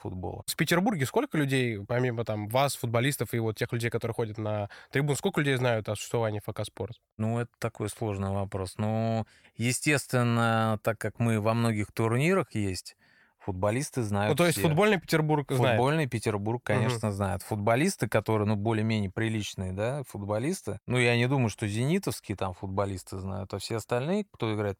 В Петербурге, сколько людей, помимо там вас, футболистов, и вот тех людей, которые ходят на трибун? Сколько людей знают о существовании ФК «Спорт»? Ну, это такой сложный вопрос. Но, естественно, так как мы во многих турнирах есть, Футболисты знают. Ну, то все. есть футбольный Петербург футбольный знает. Футбольный Петербург, конечно, uh-huh. знает. Футболисты, которые ну, более-менее приличные, да, футболисты. Ну, я не думаю, что зенитовские там футболисты знают, а все остальные, кто играет